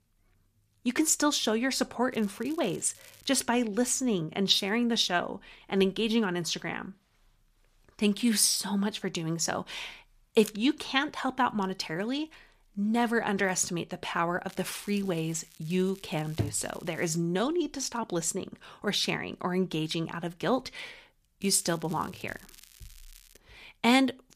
You can still show your support in free ways just by listening and sharing the show and engaging on Instagram. Thank you so much for doing so. If you can't help out monetarily, never underestimate the power of the free ways you can do so. There is no need to stop listening or sharing or engaging out of guilt. You still belong here. And